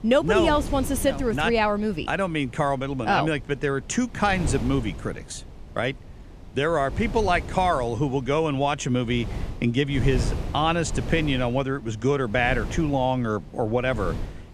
nobody no, else wants to sit no, through a three-hour movie i don't mean carl middleman oh. i mean like but there are two kinds of movie critics right there are people like carl who will go and watch a movie and give you his honest opinion on whether it was good or bad or too long or, or whatever